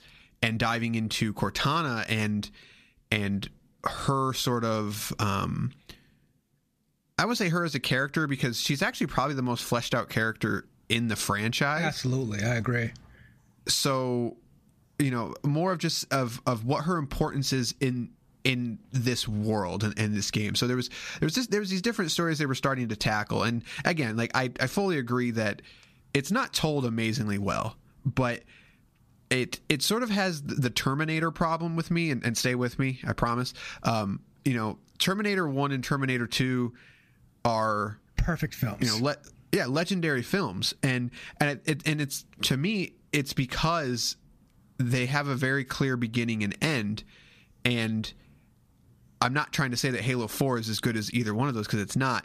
and diving into Cortana and and her sort of um I would say her as a character because she's actually probably the most fleshed out character in the franchise. Absolutely, I agree. So, you know, more of just of of what her importance is in in this world and in this game. So there was there was this there was these different stories they were starting to tackle and again, like I, I fully agree that it's not told amazingly well, but it, it sort of has the Terminator problem with me, and, and stay with me, I promise. Um, you know, Terminator One and Terminator Two are perfect films. You know, let yeah, legendary films. And and it and it's to me, it's because they have a very clear beginning and end. And I'm not trying to say that Halo Four is as good as either one of those because it's not.